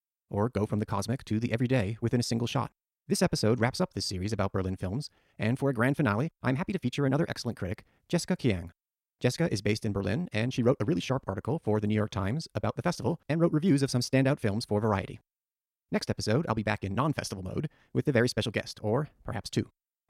Or go from the cosmic to the everyday within a single shot. This episode wraps up this series about Berlin films, and for a grand finale, I'm happy to feature another excellent critic, Jessica Kiang. Jessica is based in Berlin, and she wrote a really sharp article for the New York Times about the festival and wrote reviews of some standout films for Variety. Next episode, I'll be back in non festival mode with a very special guest, or Perhaps two.